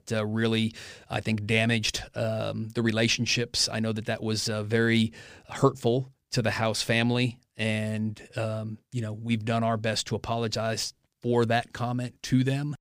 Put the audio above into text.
uh, really i think damaged um, the relationships i know that that was uh, very hurtful to the house family and um, you know we've done our best to apologize for that comment to them.